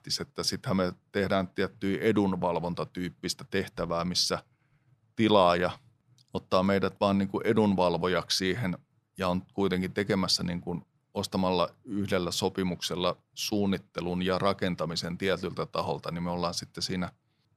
että sitähän me tehdään tiettyä edunvalvontatyyppistä tehtävää, missä tilaaja ottaa meidät vain niin edunvalvojaksi siihen ja on kuitenkin tekemässä niin kuin ostamalla yhdellä sopimuksella suunnittelun ja rakentamisen tietyltä taholta, niin me ollaan sitten siinä